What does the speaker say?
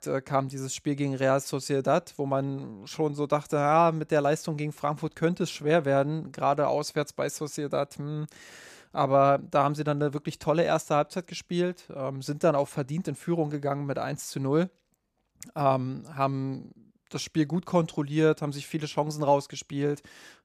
kam dieses Spiel gegen Real Sociedad, wo man schon so dachte, ja, mit der Leistung gegen Frankfurt könnte es schwer werden, gerade auswärts bei Sociedad. Mh. Aber da haben sie dann eine wirklich tolle erste Halbzeit gespielt, ähm, sind dann auch verdient in Führung gegangen mit 1 zu 0, ähm, haben. Das Spiel gut kontrolliert, haben sich viele Chancen rausgespielt,